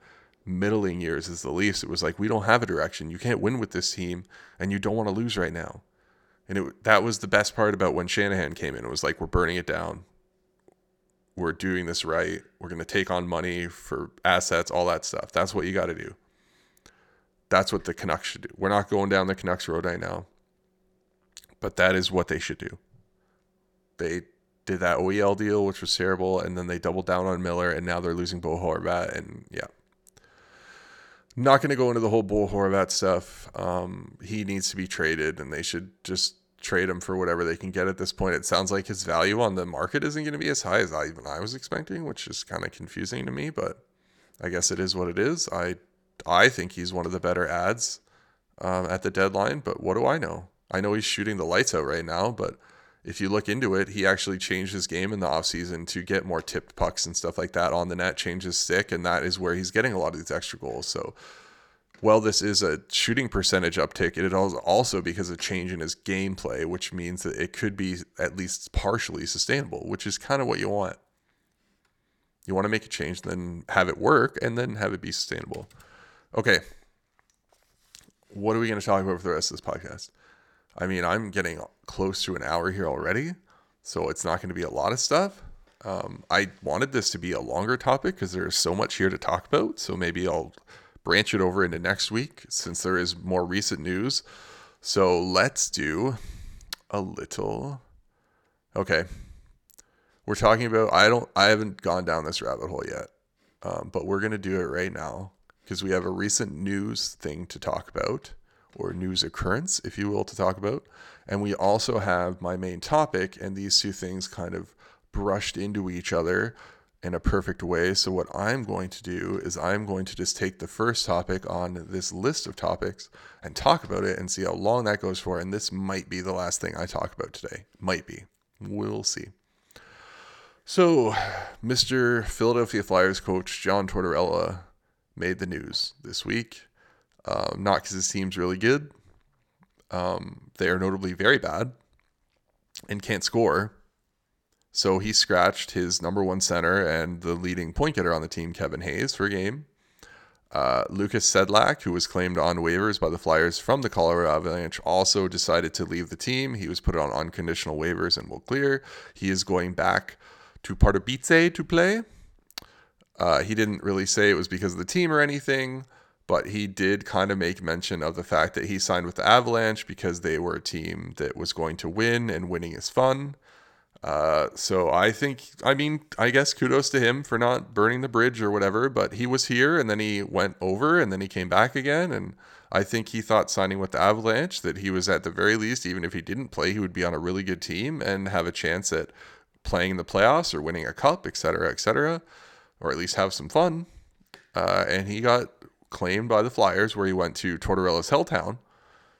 Middling years is the least. It was like, we don't have a direction. You can't win with this team and you don't want to lose right now. And it that was the best part about when Shanahan came in. It was like, we're burning it down. We're doing this right. We're going to take on money for assets, all that stuff. That's what you got to do. That's what the Canucks should do. We're not going down the Canucks road right now, but that is what they should do. They did that OEL deal, which was terrible. And then they doubled down on Miller and now they're losing Boho or Matt, And yeah not going to go into the whole bull that stuff um, he needs to be traded and they should just trade him for whatever they can get at this point it sounds like his value on the market isn't going to be as high as I even I was expecting which is kind of confusing to me but I guess it is what it is I I think he's one of the better ads um, at the deadline but what do I know I know he's shooting the lights out right now but if you look into it he actually changed his game in the offseason to get more tipped pucks and stuff like that on the net changes stick and that is where he's getting a lot of these extra goals so while this is a shooting percentage uptick it is also because of a change in his gameplay which means that it could be at least partially sustainable which is kind of what you want you want to make a change then have it work and then have it be sustainable okay what are we going to talk about for the rest of this podcast i mean i'm getting close to an hour here already so it's not going to be a lot of stuff um, i wanted this to be a longer topic because there is so much here to talk about so maybe i'll branch it over into next week since there is more recent news so let's do a little okay we're talking about i don't i haven't gone down this rabbit hole yet um, but we're going to do it right now because we have a recent news thing to talk about or news occurrence, if you will, to talk about. And we also have my main topic, and these two things kind of brushed into each other in a perfect way. So, what I'm going to do is I'm going to just take the first topic on this list of topics and talk about it and see how long that goes for. And this might be the last thing I talk about today. Might be. We'll see. So, Mr. Philadelphia Flyers coach John Tortorella made the news this week. Uh, not because his team's really good. Um, they are notably very bad and can't score. So he scratched his number one center and the leading point getter on the team, Kevin Hayes, for a game. Uh, Lucas Sedlak, who was claimed on waivers by the Flyers from the Colorado Avalanche, also decided to leave the team. He was put on unconditional waivers and will clear. He is going back to Partabice to play. Uh, he didn't really say it was because of the team or anything. But he did kind of make mention of the fact that he signed with the Avalanche because they were a team that was going to win and winning is fun. Uh, so I think, I mean, I guess kudos to him for not burning the bridge or whatever, but he was here and then he went over and then he came back again. And I think he thought signing with the Avalanche that he was at the very least, even if he didn't play, he would be on a really good team and have a chance at playing in the playoffs or winning a cup, et cetera, et cetera, or at least have some fun. Uh, and he got claimed by the flyers where he went to tortorella's helltown